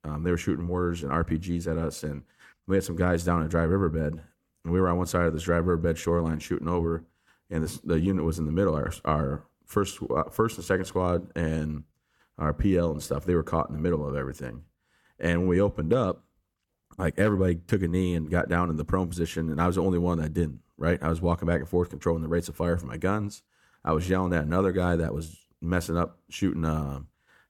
Um, they were shooting mortars and RPGs at us, and we had some guys down at dry riverbed. And we were on one side of this dry riverbed shoreline shooting over, and this, the unit was in the middle. Our our first, uh, first and second squad, and our PL and stuff, they were caught in the middle of everything. And when we opened up like everybody took a knee and got down in the prone position and i was the only one that didn't right i was walking back and forth controlling the rates of fire from my guns i was yelling at another guy that was messing up shooting uh,